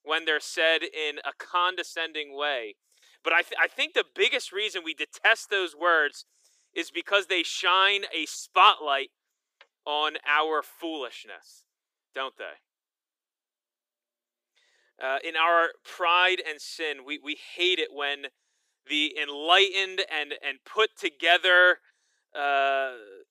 when they're said in a condescending way but I, th- I think the biggest reason we detest those words is because they shine a spotlight on our foolishness don't they uh, in our pride and sin we we hate it when the enlightened and, and put together